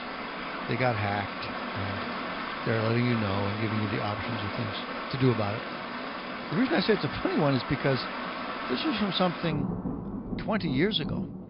they got hacked, and they're letting you know and giving you the options of things to do about it. The reason I say it's a funny one is because this was from something 20 years ago,